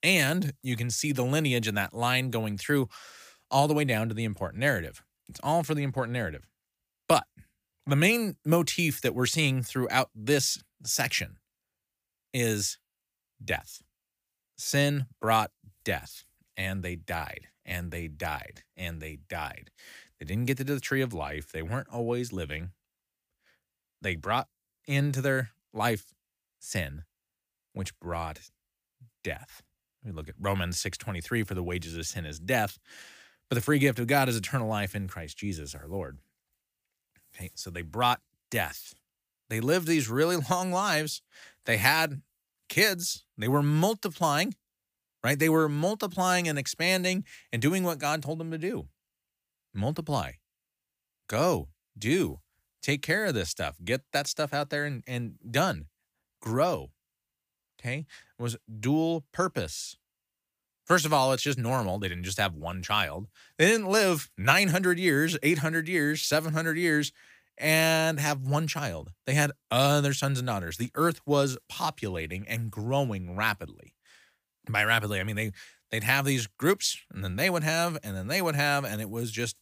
and you can see the lineage and that line going through all the way down to the important narrative. It's all for the important narrative. But the main motif that we're seeing throughout this section. Is death. Sin brought death and they died. And they died. And they died. They didn't get to the tree of life. They weren't always living. They brought into their life sin, which brought death. We look at Romans 6:23, for the wages of sin is death. But the free gift of God is eternal life in Christ Jesus, our Lord. Okay, so they brought death. They lived these really long lives. They had kids. They were multiplying, right? They were multiplying and expanding and doing what God told them to do multiply, go, do, take care of this stuff, get that stuff out there and, and done, grow. Okay. It was dual purpose. First of all, it's just normal. They didn't just have one child, they didn't live 900 years, 800 years, 700 years and have one child they had other sons and daughters the earth was populating and growing rapidly and by rapidly i mean they they'd have these groups and then they would have and then they would have and it was just